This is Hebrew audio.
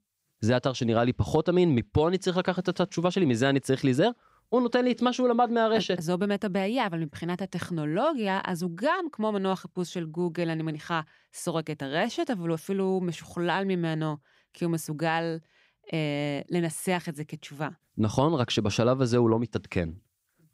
זה אתר שנראה לי פחות אמין, מפה אני צריך לקחת את התשובה שלי, מזה אני צריך להיזהר. הוא נותן לי את מה שהוא למד מהרשת. אז, אז זו באמת הבעיה, אבל מבחינת הטכנולוגיה, אז הוא גם, כמו מנוע החיפוש של גוגל, אני מניחה, סורק את הרשת, אבל הוא אפילו כי הוא מסוגל אה, לנסח את זה כתשובה. נכון, רק שבשלב הזה הוא לא מתעדכן.